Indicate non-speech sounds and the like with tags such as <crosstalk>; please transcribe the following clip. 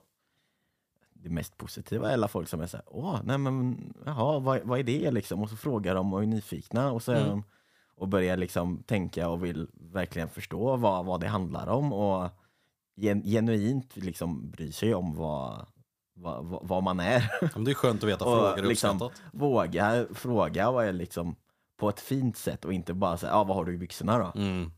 Det mest positiva är alla folk som är såhär, åh, nej men jaha, vad, vad är det liksom? Och så frågar de och är nyfikna och så är mm. de och börja liksom tänka och vill verkligen förstå vad, vad det handlar om och gen, genuint liksom bryr sig om vad, vad, vad man är. Ja, det är skönt att veta <laughs> och frågor och liksom Våga fråga vad jag liksom på ett fint sätt och inte bara säga, ah, vad har du i byxorna då? Mm.